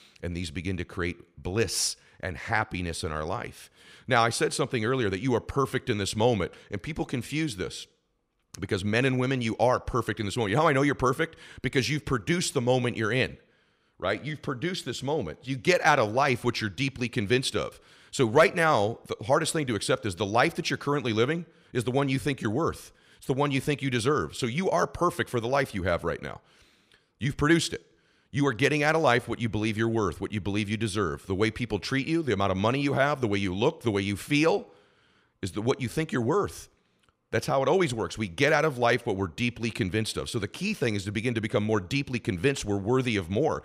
and these begin to create bliss and happiness in our life now i said something earlier that you are perfect in this moment and people confuse this because men and women you are perfect in this moment you know how i know you're perfect because you've produced the moment you're in right you've produced this moment you get out of life what you're deeply convinced of so right now the hardest thing to accept is the life that you're currently living is the one you think you're worth it's the one you think you deserve. So, you are perfect for the life you have right now. You've produced it. You are getting out of life what you believe you're worth, what you believe you deserve. The way people treat you, the amount of money you have, the way you look, the way you feel is the, what you think you're worth. That's how it always works. We get out of life what we're deeply convinced of. So, the key thing is to begin to become more deeply convinced we're worthy of more,